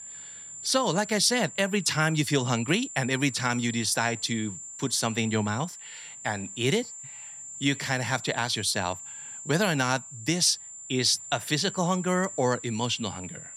So like I said every time you feel hungry and every time you decide to put something in your mouth and eat it You kind of have to ask yourself whether or not this is a physical hunger or emotional hunger.